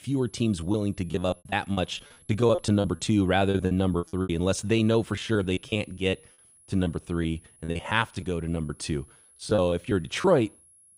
fewer teams willing to give up that much to go up to number two rather than number three, unless they know for sure they can't get to number three and they have to go to number two. So if you're Detroit,